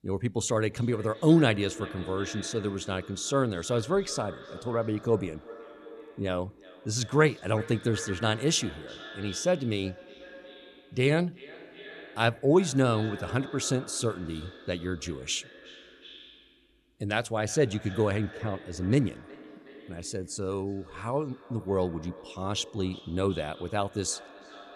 know, where people started coming up with their own ideas for conversion. So there was not a concern there. So I was very excited. I told Rabbi Jacobian, you know, this is great. I don't think there's, there's not an issue here. And he said to me, Dan, I've always known with 100% certainty that you're Jewish. And that's why I said you could go ahead and count as a minion. And I said, "So how in the world would you possibly know that without this